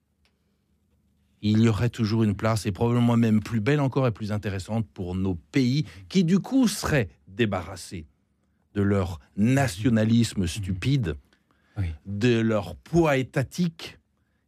il y aurait toujours une place, et probablement même plus belle encore et plus intéressante, pour nos pays qui, du coup, seraient débarrassés de leur nationalisme stupide de leur poids étatique